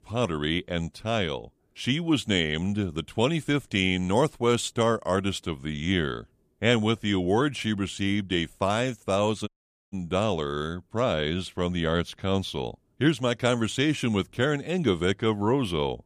Pottery and Tile. She was named the 2015 Northwest Star Artist of the Year. And with the award, she received a $5,000 prize from the Arts Council. Here's my conversation with Karen Engovic of Roso.